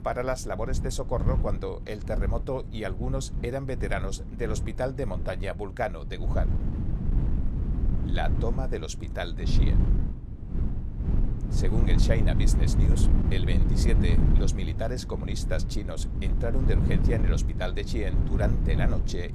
para las labores de socorro cuando el terremoto y algunos eran veteranos del Hospital de Montaña Vulcano de Wuhan. La toma del Hospital de Xi'an Según el China Business News, el 27, los militares comunistas chinos entraron de urgencia en el Hospital de Xi'an durante la noche